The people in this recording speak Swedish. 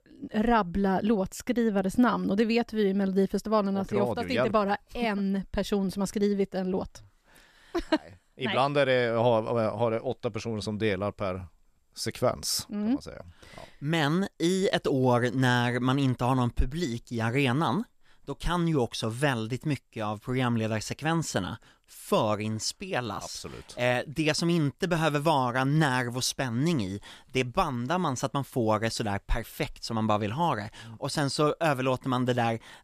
rabbla låtskrivares namn. Och det vet vi i Melodifestivalen att det är oftast inte bara en person som har skrivit en låt. Nej. Ibland är det, har, har det åtta personer som delar per sekvens, kan man säga. Mm. Ja. Men i ett år när man inte har någon publik i arenan då kan ju också väldigt mycket av programledarsekvenserna förinspelas. Eh, det som inte behöver vara nerv och spänning i, det bandar man så att man får det så där perfekt som man bara vill ha det. Och sen så överlåter man det där,